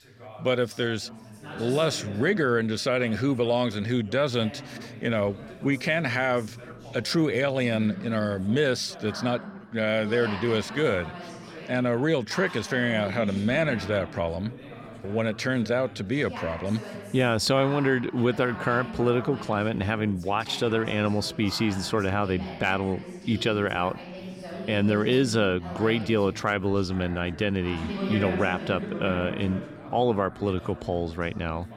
But if there's less rigor in deciding who belongs and who doesn't, you know, we can have a true alien in our midst that's not uh, there to do us good. And a real trick is figuring out how to manage that problem. When it turns out to be a problem. Yeah. So I wondered with our current political climate and having watched other animal species and sort of how they battle each other out, and there is a great deal of tribalism and identity, you know, wrapped up uh, in all of our political polls right now.